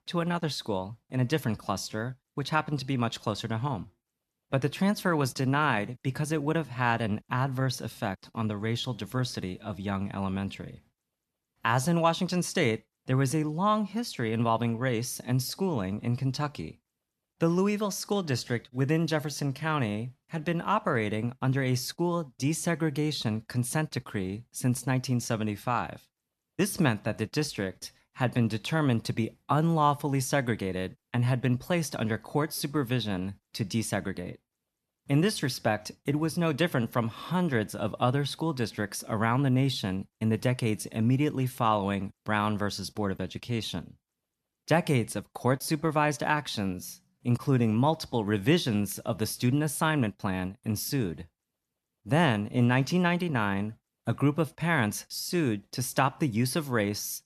to another school in a different cluster, which happened to be much closer to home but the transfer was denied because it would have had an adverse effect on the racial diversity of young elementary as in washington state there was a long history involving race and schooling in kentucky the louisville school district within jefferson county had been operating under a school desegregation consent decree since 1975 this meant that the district had been determined to be unlawfully segregated and had been placed under court supervision to desegregate. In this respect, it was no different from hundreds of other school districts around the nation in the decades immediately following Brown v. Board of Education. Decades of court-supervised actions, including multiple revisions of the student assignment plan, ensued. Then, in 1999, a group of parents sued to stop the use of race